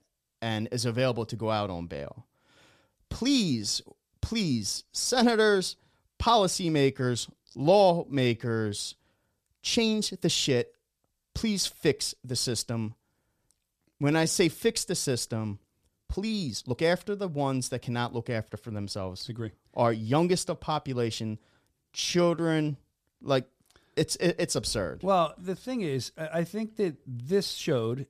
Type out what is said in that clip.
and is available to go out on bail. Please, please, senators, policymakers, lawmakers, change the shit. Please fix the system. When I say fix the system, please look after the ones that cannot look after for themselves. Agree. Our youngest of population, children, like it's it's absurd. Well, the thing is, I think that this showed